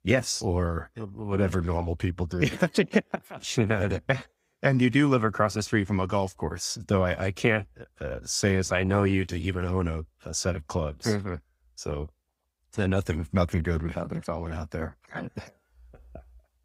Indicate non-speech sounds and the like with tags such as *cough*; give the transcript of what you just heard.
yes or whatever normal people do *laughs* and you do live across the street from a golf course though i, I can't uh, say as i know you to even own a, a set of clubs mm-hmm. so, so nothing, nothing good would happen if i went out there